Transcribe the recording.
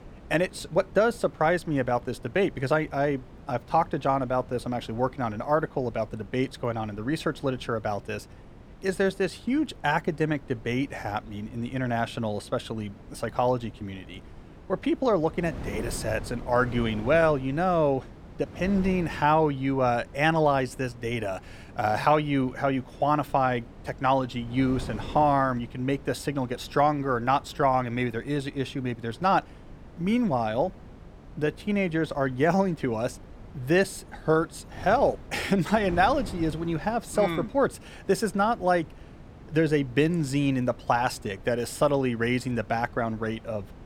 And it's what does surprise me about this debate because I. I I've talked to John about this. I'm actually working on an article about the debates going on in the research literature about this. Is there's this huge academic debate happening in the international, especially the psychology community, where people are looking at data sets and arguing? Well, you know, depending how you uh, analyze this data, uh, how you how you quantify technology use and harm, you can make this signal get stronger or not strong, and maybe there is an issue, maybe there's not. Meanwhile, the teenagers are yelling to us. This hurts, help. And my analogy is when you have self reports, mm. this is not like there's a benzene in the plastic that is subtly raising the background rate of